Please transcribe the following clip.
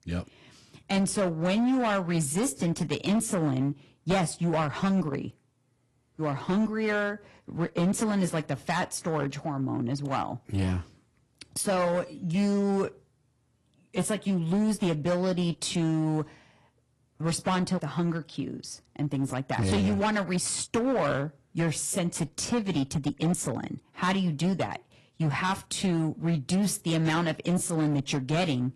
Yep. And so, when you are resistant to the insulin, yes, you are hungry. You are hungrier. Re- insulin is like the fat storage hormone as well. Yeah. So you. It's like you lose the ability to respond to the hunger cues and things like that. Yeah. So, you want to restore your sensitivity to the insulin. How do you do that? You have to reduce the amount of insulin that you're getting